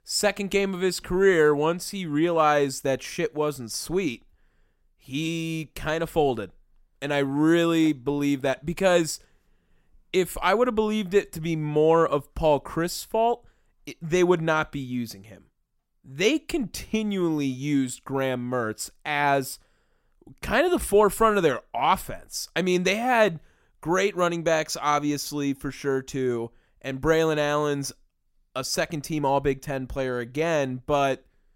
second game of his career once he realized that shit wasn't sweet. He kind of folded. And I really believe that because if I would have believed it to be more of Paul Chris' fault, they would not be using him. They continually used Graham Mertz as kind of the forefront of their offense. I mean, they had great running backs, obviously, for sure, too. And Braylon Allen's a second team All Big Ten player again, but.